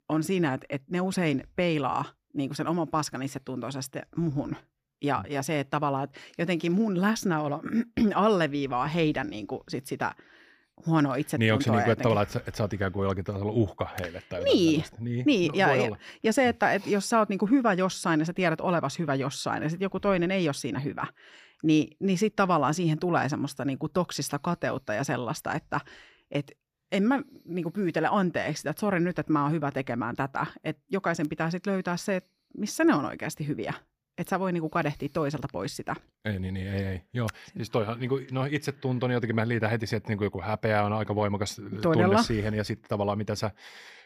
on siinä, että, että ne usein peilaa niin kuin sen oman paskan itsetuntoansa niin sitten muhun. Ja, ja se, että tavallaan että jotenkin mun läsnäolo alleviivaa heidän niin kuin sit sitä huono itse Niin onko se niin kuin, että, että, että oot et ikään kuin jollakin uhka heille? Tai niin, niin, niin ja, ja, ja, se, että, et jos sä oot niinku hyvä jossain ja sä tiedät olevas hyvä jossain ja sitten joku toinen ei ole siinä hyvä, niin, niin sitten tavallaan siihen tulee semmoista niinku toksista kateutta ja sellaista, että, et en mä niin pyytele anteeksi, että sori nyt, että mä oon hyvä tekemään tätä. Että jokaisen pitää sitten löytää se, että missä ne on oikeasti hyviä et sä voi niinku kadehtii toiselta pois sitä. Ei niin, niin ei, ei. Joo, Siin. siis toihan niinku, no itsetunto, niin jotenkin mä liitän heti siihen, että niinku joku häpeä on aika voimakas Todella. tunne siihen. Ja sitten tavallaan, mitä sä,